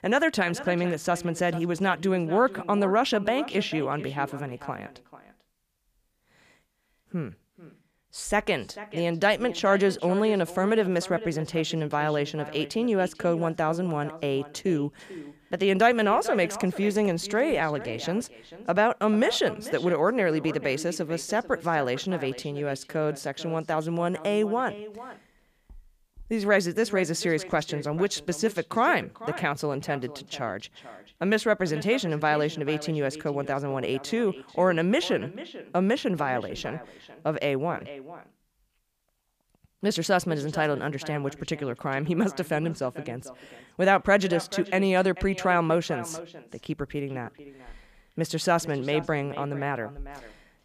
and other times claiming that Sussman said he was not doing work on the Russia bank issue on behalf of any client. Hmm. Second, the indictment charges only an affirmative misrepresentation in violation of 18 U.S. Code 1001A2. But the indictment also makes confusing and stray allegations about omissions that would ordinarily be the basis of a separate violation of 18 U.S. Code, Section 1001A1. This raises, this raises serious questions on which specific crime the counsel intended to charge a misrepresentation in violation of 18 U.S. Code 1001A2, or an omission violation of A1. Mr. Sussman is entitled to understand which particular crime he must defend himself against without prejudice to any other pretrial motions. They keep repeating that. Mr. Sussman may bring on the matter.